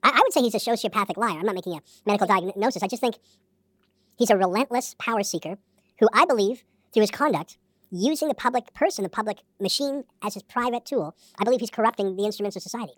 I, I would say he's a sociopathic liar. I'm not making a medical no, diagnosis. I just think he's a relentless power seeker who I believe, through his conduct. Using the public purse and the public machine as his private tool, I believe he's corrupting the instruments of society,